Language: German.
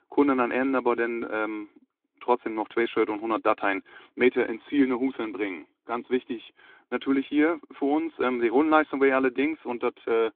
Kunden dann am Ende, aber dann ähm, trotzdem noch zwei Shirt und 100 Dateien ins Ziel, eine Husteln bringen. Ganz wichtig natürlich hier für uns. Ähm, die Rundenleistung wäre allerdings, und das äh,